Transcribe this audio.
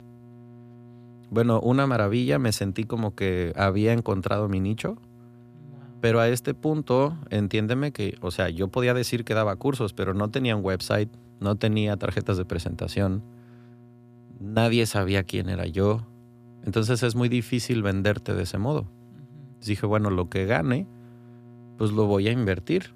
Bueno, una maravilla, me sentí como que había encontrado mi nicho, wow. pero a este punto, entiéndeme que, o sea, yo podía decir que daba cursos, pero no tenía un website, no tenía tarjetas de presentación, nadie sabía quién era yo, entonces es muy difícil venderte de ese modo dije, bueno, lo que gane, pues lo voy a invertir